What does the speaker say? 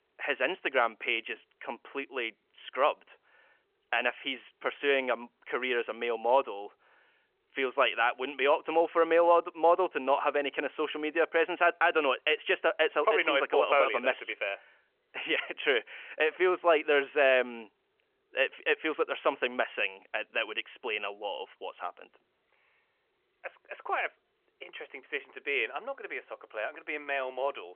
His Instagram page is completely scrubbed, and if he's pursuing a career as a male model, feels like that wouldn't be optimal for a male model to not have any kind of social media presence. I, I don't know. It's just a. It's a it not seems like a little furry, bit of a miss. yeah, true. It feels like there's. Um, it, it feels like there's something missing that would explain a lot of what's happened. it's quite a. Interesting position to be in. I'm not going to be a soccer player. I'm going to be a male model.